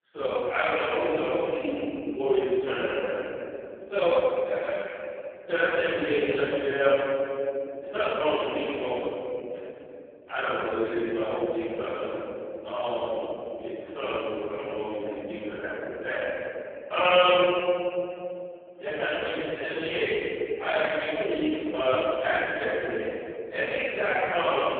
So, I don't know, you know, hopefully, the Warriors will turn that around. So, uh, no, that's the NBA in a nutshell. Something's wrong in Phoenix, also. I don't know what it is, but hopefully, something will, um, get, something will come along and see what has happened with that. Um, yeah, I kind of bring with the NBA. I recently, uh, actually yesterday, the NBA.com